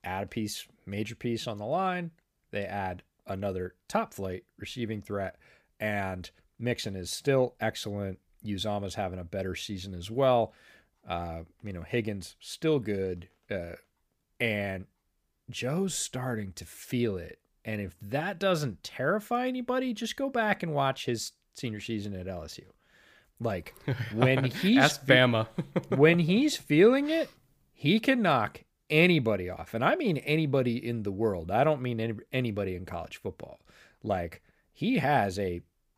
add a piece, major piece on the line, they add another top flight receiving threat and Mixon is still excellent. Uzama's having a better season as well. Uh you know Higgins still good uh and Joe's starting to feel it. And if that doesn't terrify anybody just go back and watch his senior season at LSU. Like when he's fe- <Fama. laughs> when he's feeling it he can knock anybody off and i mean anybody in the world i don't mean any, anybody in college football like he has a